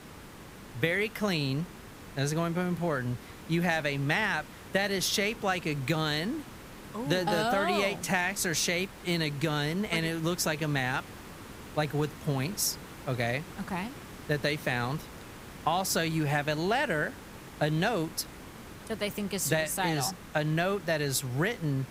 very clean. That's going to be important. You have a map that is shaped like a gun. Ooh, the the oh. thirty eight tacks are shaped in a gun okay. and it looks like a map, like with points. Okay. Okay. That they found. Also, you have a letter, a note that they think is that suicidal. Is a note that is written,